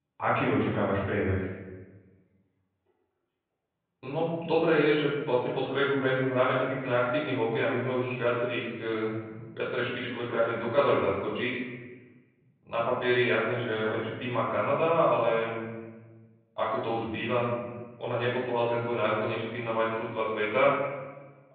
Aký očakávaš priebeh? No, dobre je, že vlastne pod Craigom Ramsim hráme taký ten aktívny hokej a my sme už viacerých, viaceré špičkové krajiny dokázali zaskočiť. Na papieri je jasné, že lepší tým má Kanada, ale ako to už býva, ona neposlala ten svoj najsilnejší tým na majstrovstvá sveta.